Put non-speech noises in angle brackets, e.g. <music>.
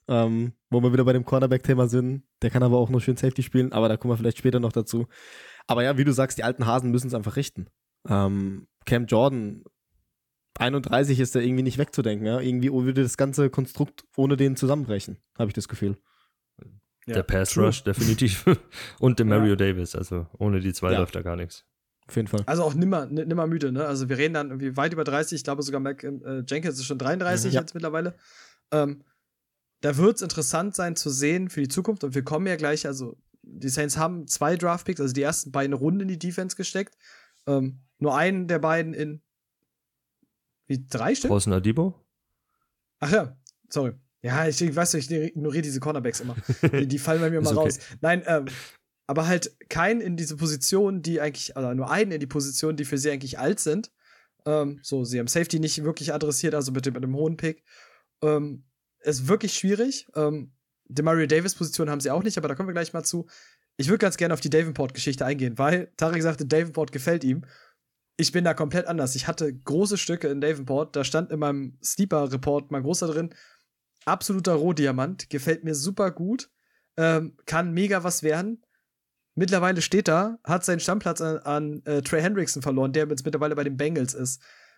ähm, wo wir wieder bei dem Cornerback-Thema sind. Der kann aber auch noch schön Safety spielen, aber da kommen wir vielleicht später noch dazu. Aber ja, wie du sagst, die alten Hasen müssen es einfach richten. Ähm, Camp Jordan, 31 ist da irgendwie nicht wegzudenken. Ja? Irgendwie würde das ganze Konstrukt ohne den zusammenbrechen, habe ich das Gefühl. Ja, der Pass-Rush definitiv. <laughs> und der Mario ja. Davis, also ohne die zwei ja. läuft da gar nichts. Auf jeden Fall. Also auch nimmer, nimmer müde, ne? Also wir reden dann irgendwie weit über 30, ich glaube sogar, Mack, äh, Jenkins ist schon 33 mhm. jetzt ja. mittlerweile. Ähm, da wird's interessant sein zu sehen für die Zukunft und wir kommen ja gleich, also die Saints haben zwei Draft-Picks, also die ersten beiden Runden in die Defense gesteckt. Ähm, nur einen der beiden in, wie, drei Stück? Adibo? Ach ja, sorry. Ja, ich, ich weiß nicht, ich ignoriere diese Cornerbacks immer. Die, die fallen bei mir mal <laughs> okay. raus. Nein, ähm, aber halt keinen in diese Position, die eigentlich, oder also nur einen in die Position, die für sie eigentlich alt sind. Ähm, so, sie haben Safety nicht wirklich adressiert, also mit dem, mit dem hohen Pick. Ähm, ist wirklich schwierig. Ähm, die Mario Davis-Position haben sie auch nicht, aber da kommen wir gleich mal zu. Ich würde ganz gerne auf die Davenport-Geschichte eingehen, weil Tariq sagte, Davenport gefällt ihm. Ich bin da komplett anders. Ich hatte große Stücke in Davenport. Da stand in meinem Sleeper-Report mal Großer drin. Absoluter Rohdiamant, gefällt mir super gut, ähm, kann mega was werden. Mittlerweile steht da, hat seinen Stammplatz an, an uh, Trey Hendrickson verloren, der jetzt mittlerweile bei den Bengals ist.